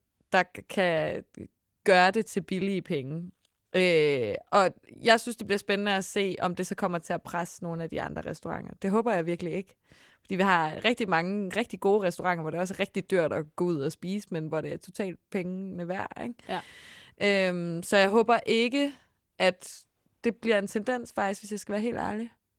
der kan gøre det til billige penge. Øh, og jeg synes, det bliver spændende at se, om det så kommer til at presse nogle af de andre restauranter. Det håber jeg virkelig ikke. Fordi vi har rigtig mange rigtig gode restauranter, hvor det også er rigtig dyrt at gå ud og spise, men hvor det er totalt penge med værd, ikke? Ja. Øh, Så jeg håber ikke, at det bliver en tendens, faktisk hvis jeg skal være helt ærlig.